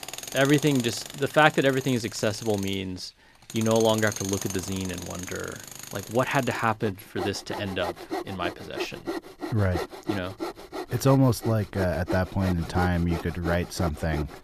everything just the fact that everything is accessible means you no longer have to look at the zine and wonder like what had to happen for this to end up in my possession right you know it's almost like uh, at that point in time you could write something